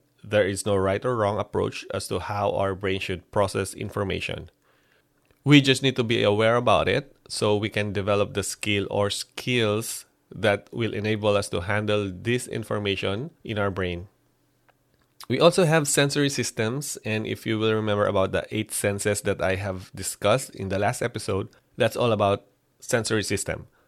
there is no right or wrong approach as to how our brain should process information. We just need to be aware about it so we can develop the skill or skills that will enable us to handle this information in our brain. We also have sensory systems, and if you will remember about the eight senses that I have discussed in the last episode, that's all about sensory system.